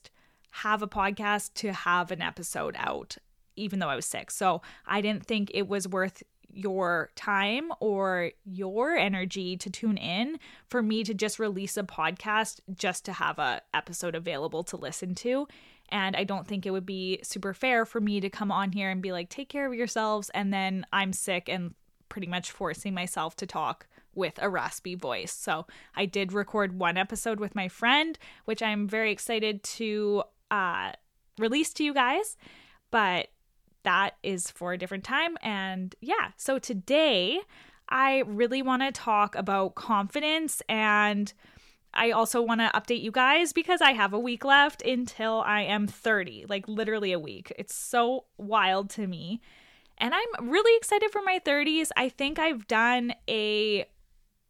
have a podcast to have an episode out even though I was sick. So, I didn't think it was worth your time or your energy to tune in for me to just release a podcast, just to have a episode available to listen to, and I don't think it would be super fair for me to come on here and be like, "Take care of yourselves," and then I'm sick and pretty much forcing myself to talk with a raspy voice. So I did record one episode with my friend, which I'm very excited to uh, release to you guys, but. That is for a different time. And yeah, so today I really want to talk about confidence. And I also want to update you guys because I have a week left until I am 30, like literally a week. It's so wild to me. And I'm really excited for my 30s. I think I've done a